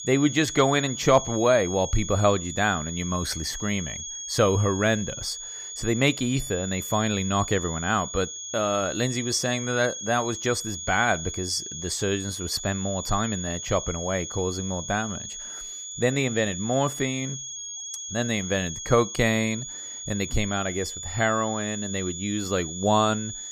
they would just go in and chop away while people held you down, and you're mostly screaming. So horrendous. So they make ether and they finally knock everyone out. But uh, Lindsay was saying that that was just as bad because the surgeons would spend more time in there chopping away, causing more damage. Then they invented morphine, then they invented the cocaine. And they came out, I guess, with heroin, and they would use like one